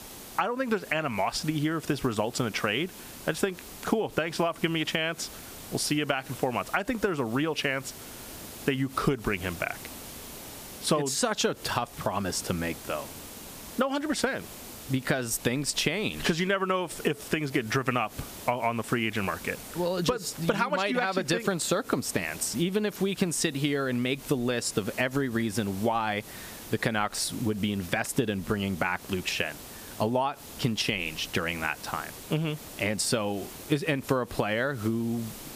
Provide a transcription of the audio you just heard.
I don't think there's animosity here if this results in a trade. I just think, cool, thanks a lot for giving me a chance. We'll see you back in four months. I think there's a real chance that you could bring him back. So it's such a tough promise to make, though. No, hundred percent, because things change. Because you never know if, if things get driven up on the free agent market. Well, it just, but but you how you much might do you have a different think? circumstance? Even if we can sit here and make the list of every reason why the Canucks would be invested in bringing back Luke Shen, a lot can change during that time. Mm-hmm. And so, and for a player who